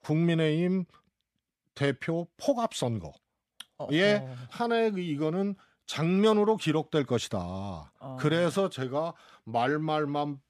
국민의힘 대표 포압 선거. 예. 어, 어. 하나의 이거는 장면으로 기록될 것이다. 어. 그래서 제가 말말만